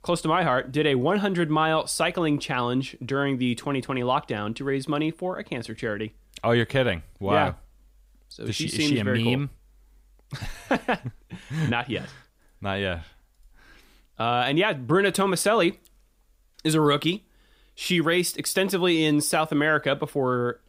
close to my heart did a 100-mile cycling challenge during the 2020 lockdown to raise money for a cancer charity oh you're kidding wow yeah. so she, she is seems she a very meme cool. not yet not yet uh, and yeah bruna tomaselli is a rookie she raced extensively in south america before